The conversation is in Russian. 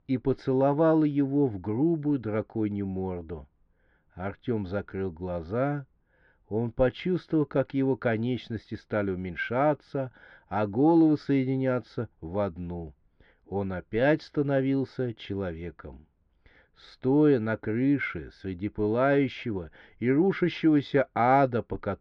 и поцеловала его в грубую драконью морду. Артем закрыл глаза, он почувствовал, как его конечности стали уменьшаться, а головы соединяться в одну. Он опять становился человеком. Стоя на крыше среди пылающего и рушащегося ада, по